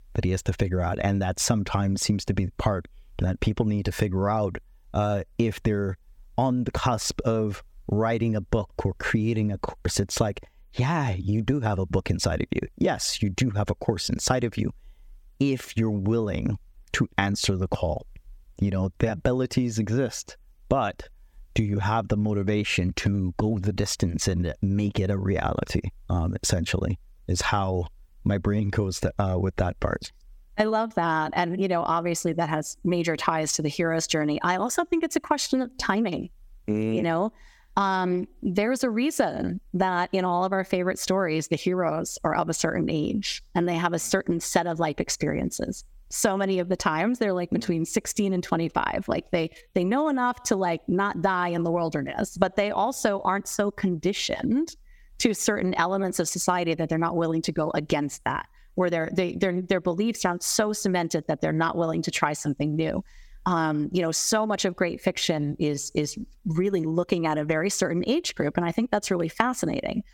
that he has to figure out. And that sometimes seems to be the part that people need to figure out uh, if they're on the cusp of writing a book or creating a course. It's like, yeah, you do have a book inside of you. Yes, you do have a course inside of you if you're willing to answer the call. You know, the abilities exist, but. Do you have the motivation to go the distance and make it a reality? Um, essentially, is how my brain goes th- uh, with that part. I love that. And, you know, obviously, that has major ties to the hero's journey. I also think it's a question of timing. You know, um, there's a reason that in all of our favorite stories, the heroes are of a certain age and they have a certain set of life experiences. So many of the times they're like between sixteen and twenty five, like they they know enough to like not die in the wilderness, but they also aren't so conditioned to certain elements of society that they're not willing to go against that where they're, they their their beliefs sound so cemented that they're not willing to try something new. Um, you know, so much of great fiction is is really looking at a very certain age group, and I think that's really fascinating. Mm.